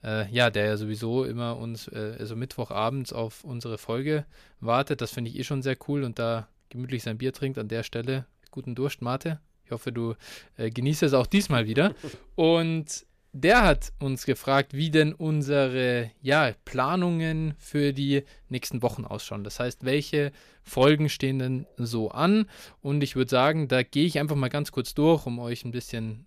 ja, der ja sowieso immer uns, äh, also Mittwochabends auf unsere Folge wartet. Das finde ich eh schon sehr cool und da gemütlich sein Bier trinkt an der Stelle. Guten Durst, Marte. Ich hoffe, du äh, genießt es auch diesmal wieder. Und... Der hat uns gefragt, wie denn unsere ja, Planungen für die nächsten Wochen ausschauen. Das heißt, welche Folgen stehen denn so an? Und ich würde sagen, da gehe ich einfach mal ganz kurz durch, um euch ein bisschen